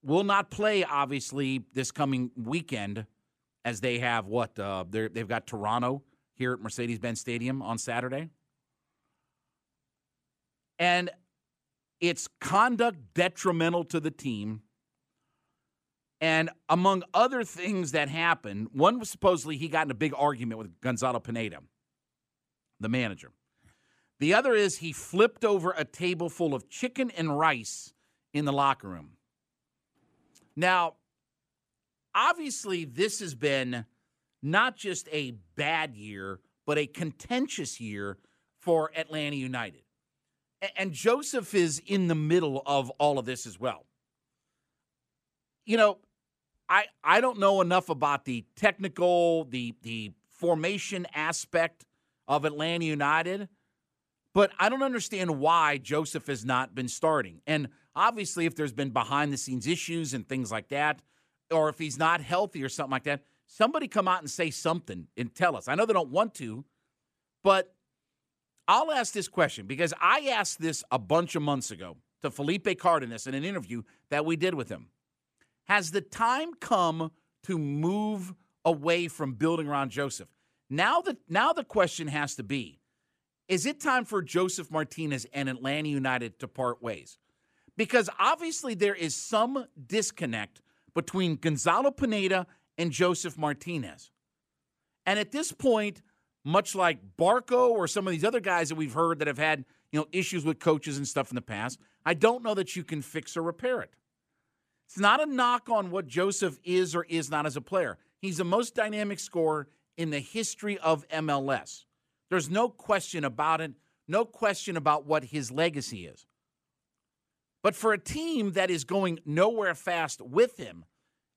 will not play obviously this coming weekend as they have what uh, they've got toronto here at mercedes-benz stadium on saturday and it's conduct detrimental to the team and among other things that happened, one was supposedly he got in a big argument with Gonzalo Pineda, the manager. The other is he flipped over a table full of chicken and rice in the locker room. Now, obviously, this has been not just a bad year, but a contentious year for Atlanta United. And Joseph is in the middle of all of this as well. You know, I, I don't know enough about the technical the the formation aspect of Atlanta United but i don't understand why joseph has not been starting and obviously if there's been behind the scenes issues and things like that or if he's not healthy or something like that somebody come out and say something and tell us i know they don't want to but i'll ask this question because i asked this a bunch of months ago to Felipe Cardenas in an interview that we did with him has the time come to move away from building around Joseph? Now the, now, the question has to be is it time for Joseph Martinez and Atlanta United to part ways? Because obviously, there is some disconnect between Gonzalo Pineda and Joseph Martinez. And at this point, much like Barco or some of these other guys that we've heard that have had you know, issues with coaches and stuff in the past, I don't know that you can fix or repair it. It's not a knock on what Joseph is or is not as a player. He's the most dynamic scorer in the history of MLS. There's no question about it, no question about what his legacy is. But for a team that is going nowhere fast with him